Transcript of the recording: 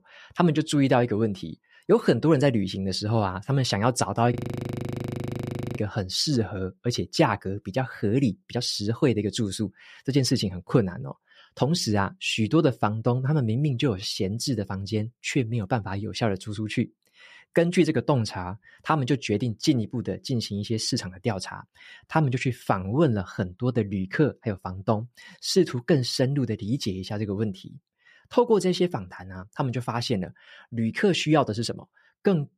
他们就注意到一个问题。有很多人在旅行的时候啊，他们想要找到一个很适合，而且价格比较合理、比较实惠的一个住宿，这件事情很困难哦。同时啊，许多的房东他们明明就有闲置的房间，却没有办法有效的租出去。根据这个洞察，他们就决定进一步的进行一些市场的调查，他们就去访问了很多的旅客还有房东，试图更深入的理解一下这个问题。透过这些访谈呢、啊，他们就发现了旅客需要的是什么。更